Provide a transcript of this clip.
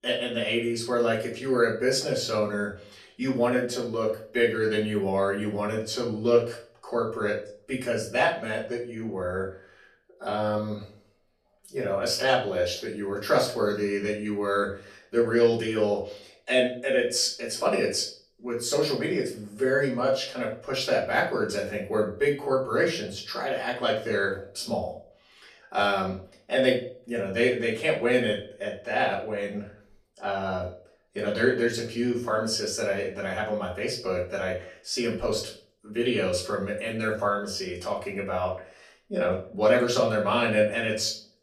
in the 90s and and and the 80s where like if you were a business owner you wanted to look bigger than you are you wanted to look corporate because that meant that you were um you know established that you were trustworthy that you were the real deal and and it's it's funny it's with social media it's very much kind of pushed that backwards i think where big corporations try to act like they're small um, and they you know they they can't win at at that when uh, you know there there's a few pharmacists that i that i have on my facebook that i see them post videos from in their pharmacy talking about you know whatever's on their mind and, and it's